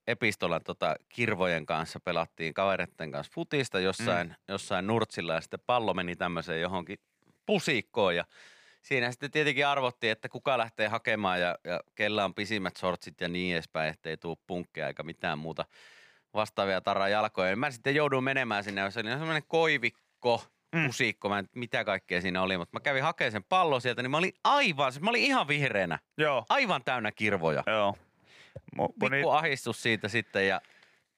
epistolan tota, kirvojen kanssa pelattiin kavereiden kanssa futista jossain, mm. jossain nurtsilla ja sitten pallo meni tämmöiseen johonkin pusikkoon ja Siinä sitten tietenkin arvottiin, että kuka lähtee hakemaan ja, ja kellä on pisimmät sortsit ja niin edespäin, ettei tule punkkeja eikä mitään muuta vastaavia tarajalkoja. Ja mä sitten jouduin menemään sinne, jos oli no sellainen koivikko, pusikko, mm. mä en tiedä, mitä kaikkea siinä oli, mutta mä kävin hakemaan sen pallon sieltä, niin mä olin aivan, siis mä olin ihan vihreänä, Joo. aivan täynnä kirvoja. Joo. Mu- Pikku niin... ahistus siitä sitten ja